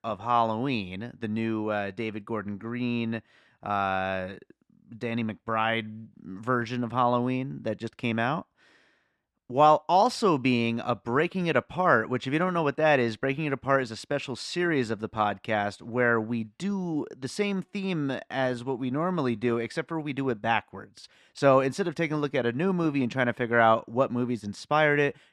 of Halloween, the new uh, David Gordon Green, uh, Danny McBride version of Halloween that just came out. While also being a Breaking It Apart, which if you don't know what that is, Breaking It Apart is a special series of the podcast where we do the same theme as what we normally do, except for we do it backwards. So instead of taking a look at a new movie and trying to figure out what movies inspired it,